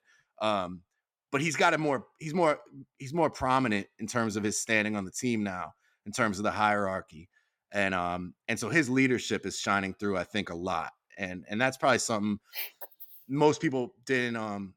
um but he's got a more he's more he's more prominent in terms of his standing on the team now in terms of the hierarchy and um and so his leadership is shining through i think a lot and and that's probably something most people didn't um